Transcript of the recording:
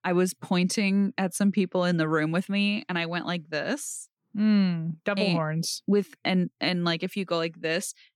I was pointing at some people in the room with me and I went like this mm double and horns with and and like if you go like this